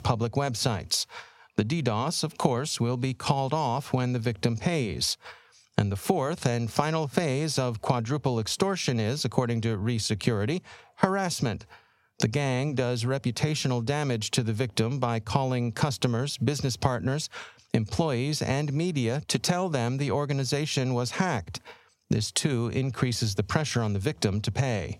public websites. The DDoS, of course, will be called off when the victim pays. And the fourth and final phase of quadruple extortion is according to ReSecurity Harassment. The gang does reputational damage to the victim by calling customers, business partners, employees, and media to tell them the organization was hacked. This too increases the pressure on the victim to pay.